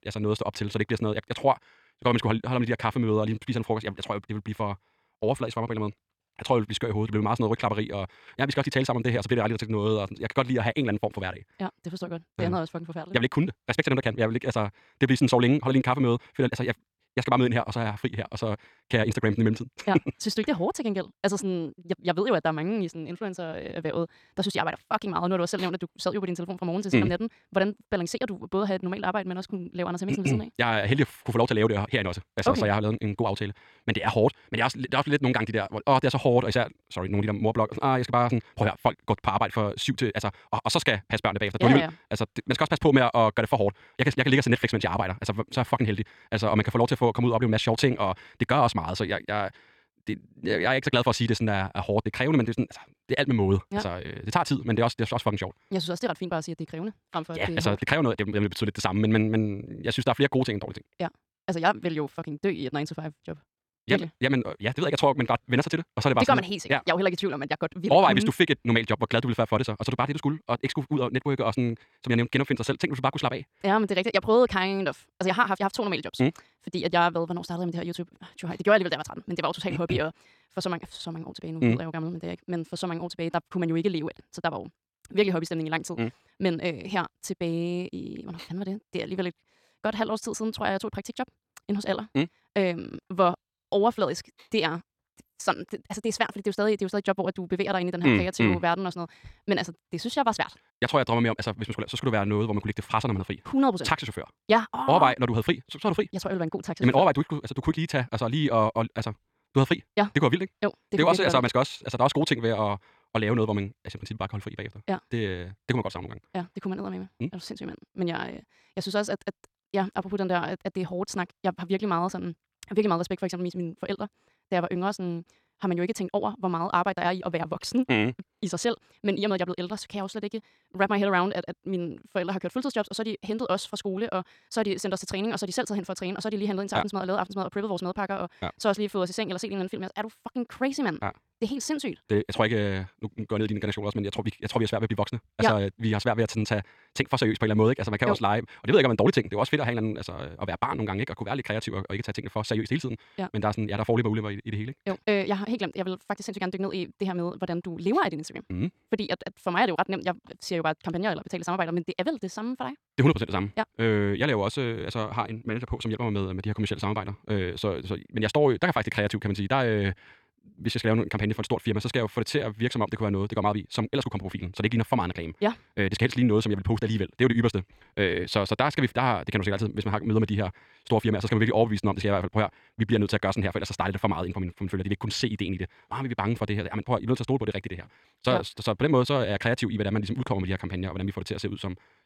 altså noget at stå op til, så det ikke bliver sådan noget... Jeg, jeg tror, det godt, at man skulle holde op holde med de der kaffemøder, og lige spise en frokost. Jeg, jeg tror, det vil blive for overfladisk for mig på en eller anden måde. Jeg tror, det ville blive skørt i hovedet. Det bliver meget sådan noget rygklapperi og ja, vi skal også lige tale sammen om det her, og så bliver det aldrig til noget, og jeg kan godt lide at have en eller anden form for hverdag. Ja, det forstår jeg godt. Det andet øhm, er også fucking forfærdeligt. Jeg vil ikke kunne det. Respekt til dem, der kan. Jeg vil ikke, altså, det bliver sådan, så længe, holder lige en kaffemøde, finder, altså, jeg, jeg skal bare møde ind her, og så er jeg fri her, og så kan jeg Instagram den i mellemtiden. Ja, synes du ikke, det er hårdt til gengæld? Altså sådan, jeg, jeg ved jo, at der er mange i sådan influencer-erhvervet, der synes de arbejder fucking meget. Og nu har du også selv nævnt, at du sad jo på din telefon fra morgen til sen mm. om natten. Hvordan balancerer du både at have et normalt arbejde, men også kunne lave Anders Hemmingsen mm. ved siden af? Jeg er heldig at kunne få lov til at lave det herinde også. Altså, okay. Så jeg har lavet en, en god aftale. Men det er hårdt. Men det er også, det er også lidt nogle gange de der, hvor Åh, det er så hårdt, og især sorry, nogle af de der mor jeg skal bare prøve at høre, folk går på arbejde for syv til... Altså, og, og så skal passe børnene bagefter. Ja, du alligevel... Altså, det, man skal også passe på med at, at gøre det for hårdt. Jeg kan, jeg kan ligge og se Netflix, mens jeg arbejder. Altså, så er jeg fucking heldig. Altså, og man kan få lov til at få, komme ud og opleve en masse sjov ting, og det gør også meget. Så jeg, jeg, det, jeg, jeg er ikke så glad for at sige, at det sådan er, er hårdt. Det er krævende, men det er, sådan, altså, det er alt med måde. Ja. Altså, øh, det tager tid, men det er, også, det er også fucking sjovt. Jeg synes også, det er ret fint bare at sige, at det er krævende frem for ja, at det er altså hurtigt. det kræver noget. Det betyder lidt det samme, men, men, men, jeg synes, der er flere gode ting end dårlige ting. Ja. Altså jeg vil jo fucking dø i et 9-to-5 job. Ja, men, uh, ja, det ved jeg ikke. Jeg tror, man bare vender sig til det, og så er det bare Det går gør man noget. helt sikkert. Ja. Jeg er jo heller ikke i tvivl om, at jeg godt vil. Overvej, kunne. hvis du fik et normalt job, hvor glad du ville være for det så, og så er du bare det, du skulle, og ikke skulle ud og netbrygge og sådan, som jeg nævnte, genopfinde sig selv. Tænk, du bare kunne slappe af. Ja, men det er rigtigt. Jeg prøvede kind of Altså, jeg har haft, jeg har haft to normale jobs. Øh. Fordi at jeg har været... Hvornår startede jeg med det her YouTube? Det gjorde jeg alligevel, da jeg var 13. Men det var jo totalt hobby. Øh. Og for så mange, for så mange år tilbage... Nu øh. er jeg jo gammel, men det er jeg ikke. Men for så mange år tilbage, der kunne man jo ikke leve af det. Så der var jo virkelig hobbystemning i lang tid. Øh. Men øh, her tilbage i... Hvornår fanden var det? Det er alligevel et godt halvt års tid siden, tror jeg, at jeg tog et praktikjob. Ind hos alder. Øh. Øh, hvor overfladisk. Det er sådan... Det, altså, det er svært, fordi det er, stadig, det er jo stadig et job, hvor du bevæger dig ind i den her mm. kreative mm. verden og sådan noget. Men altså, det synes jeg var svært. Jeg tror, jeg drømmer mere om, altså, hvis man skulle... Så skulle det være noget, hvor man kunne lægge det fra sig, når man havde fri. 100%. Taxichauffør. Ja. Oh. Overvej, når du havde fri, så, så har du fri. Jeg tror, jeg ville være en god taxichauffør. Jamen, overvej, du, ikke kunne, altså, du kunne ikke lige tage... Altså, lige og, og... Altså, du havde fri. Ja. Det kunne være vildt, ikke? Jo. Det er, det er perfekt, jo også altså man skal også altså der er også gode ting ved at, at, at lave noget hvor man altså, i princippet bare kan holde fri bagefter. Ja. Det, det kunne man godt savne nogle gange. Ja, det kunne man æder med. med. Mm. Er du sindssyg mand. Men jeg jeg synes også at at ja, apropos den der at at det er hårdt snak. Jeg har virkelig meget sådan har virkelig meget respekt for eksempel min, mine forældre. Da jeg var yngre sådan, har man jo ikke tænkt over hvor meget arbejde der er i at være voksen. Mm. I sig selv. Men i og med, at jeg er blevet ældre, så kan jeg også slet ikke wrap my head around, at, at mine forældre har kørt fuldtidsjobs, og så er de hentet os fra skole, og så har de sendt os til træning, og så er de selv taget hen for at træne, og så er de lige handlet ind til aftensmad, og lavet aftensmad, og prippet vores madpakker, og ja. så også lige fået os i seng, eller set en eller anden film med os. Er du fucking crazy, mand? Ja. Det er helt sindssygt. Det, jeg tror ikke, nu går ned i dine generationer også, men jeg tror, vi, jeg tror, vi er svært ved at blive voksne. Altså, ja. vi har svært ved at tage Tænk for seriøst på en eller anden måde. Ikke? Altså, man kan jo. jo. også lege, og det ved jeg ikke, om det er en dårlig ting. Det er jo også fedt at, have en eller anden, altså, at være barn nogle gange, ikke? og kunne være lidt kreativ og, ikke tage tingene for seriøst hele tiden. Ja. Men der er, sådan, ja, der er forløber og ulemmer i, det hele. Ikke? Jo, øh, jeg har helt glemt, at jeg vil faktisk sindssygt gerne dykke ned i det her med, hvordan du lever af din Instagram. Mm. Fordi at, at, for mig er det jo ret nemt. Jeg siger jo bare kampagner eller betalte samarbejder, men det er vel det samme for dig? Det er 100% det samme. Ja. Øh, jeg laver også, øh, altså, har en manager på, som hjælper mig med, med de her kommersielle samarbejder. Øh, så, så, men jeg står jo, der kan faktisk lidt kreativ, kan man sige. Der, øh, hvis jeg skal lave en kampagne for et stort firma, så skal jeg jo få det til at virke som om, det kunne være noget, det går meget op i, som ellers skulle komme på profilen. Så det ikke ligner for meget en reklame. Ja. Øh, det skal helst ligne noget, som jeg vil poste alligevel. Det er jo det ypperste. Øh, så, så, der skal vi, der, det kan du sikkert altid, hvis man har møder med de her store firmaer, så skal man virkelig overbevise dem om, det skal jeg i hvert fald prøve her. Vi bliver nødt til at gøre sådan her, for ellers så stejler det for meget ind på min, for følger. De vil ikke kunne se ideen i det. Ah, vi er bange for det her. Ja, men prøv at høre. I bliver nødt til at stole på, at det er rigtigt, det her. Så, ja. så, så, på den måde, så er jeg kreativ i, hvordan man ligesom udkommer med de her kampagner, og hvordan vi får det til at se ud som,